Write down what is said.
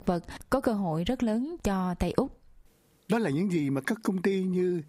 vật có cơ hội rất lớn cho Tây Úc. Đó là những gì mà các công ty như